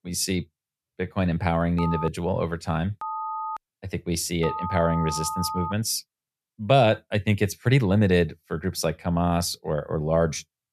we see Bitcoin empowering the individual over time. I think we see it empowering resistance movements, but I think it's pretty limited for groups like Hamas or or large